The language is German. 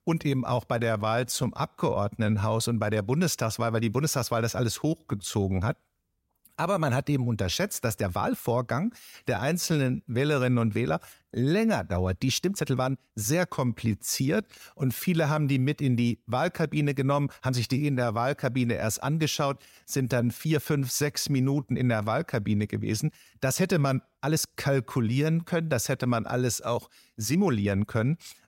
und eben auch bei der Wahl zum Abgeordnetenhaus und bei der Bundestagswahl, weil die Bundestagswahl das alles hochgezogen hat. Aber man hat eben unterschätzt, dass der Wahlvorgang der einzelnen Wählerinnen und Wähler länger dauert. Die Stimmzettel waren sehr kompliziert und viele haben die mit in die Wahlkabine genommen, haben sich die in der Wahlkabine erst angeschaut, sind dann vier, fünf, sechs Minuten in der Wahlkabine gewesen. Das hätte man alles kalkulieren können, das hätte man alles auch simulieren können